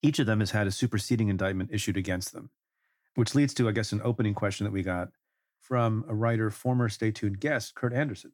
each of them has had a superseding indictment issued against them. Which leads to, I guess, an opening question that we got from a writer, former stay-tuned guest, Kurt